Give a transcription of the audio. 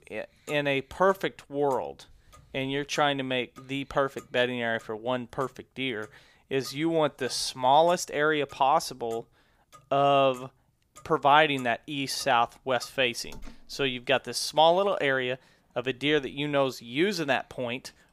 in a perfect world and you're trying to make the perfect bedding area for one perfect deer is you want the smallest area possible of providing that east south west facing so you've got this small little area of a deer that you know is using that point